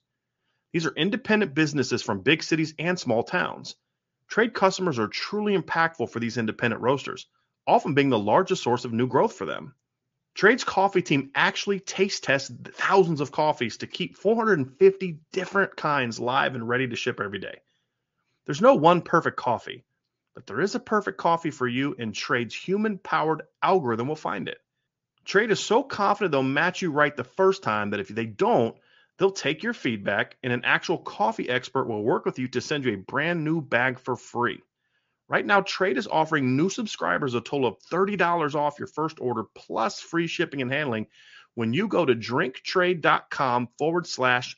These are independent businesses from big cities and small towns. Trade customers are truly impactful for these independent roasters, often being the largest source of new growth for them. Trade's coffee team actually taste tests thousands of coffees to keep 450 different kinds live and ready to ship every day. There's no one perfect coffee, but there is a perfect coffee for you, and Trade's human powered algorithm will find it. Trade is so confident they'll match you right the first time that if they don't, They'll take your feedback and an actual coffee expert will work with you to send you a brand new bag for free. Right now, Trade is offering new subscribers a total of $30 off your first order plus free shipping and handling when you go to drinktrade.com forward slash